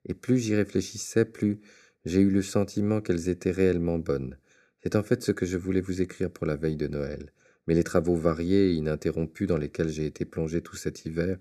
et plus j'y réfléchissais plus j'ai eu le sentiment qu'elles étaient réellement bonnes c'est en fait ce que je voulais vous écrire pour la veille de Noël mais les travaux variés et ininterrompus dans lesquels j'ai été plongé tout cet hiver